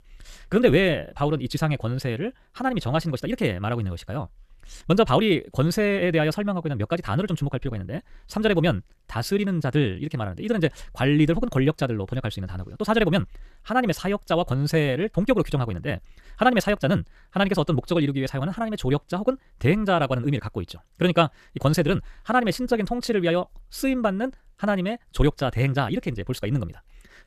그런데 왜 바울은 이 지상의 권세를 하나님이 정하신 것이다. 이렇게 말하고 있는 것일까요? 먼저 바울이 권세에 대하여 설명하고 있는 몇 가지 단어를 좀 주목할 필요가 있는데, 3절에 보면, 다스리는 자들 이렇게 말하는데 이들은 이제 관리들 혹은 권력자들로 번역할 수 있는 단어고요. 또 사절에 보면 하나님의 사역자와 권세를 동격으로 규정하고 있는데 하나님의 사역자는 하나님께서 어떤 목적을 이루기 위해 사용하는 하나님의 조력자 혹은 대행자라고 하는 의미를 갖고 있죠. 그러니까 이 권세들은 하나님의 신적인 통치를 위하여 쓰임받는 하나님의 조력자 대행자 이렇게 이제 볼 수가 있는 겁니다.